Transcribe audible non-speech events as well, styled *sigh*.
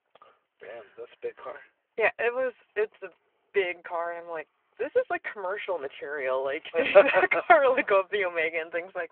Damn, that's a big car. Yeah, it was, it's a big car. And I'm like, this is like commercial material, like seeing that *laughs* car, like go up the Omega and things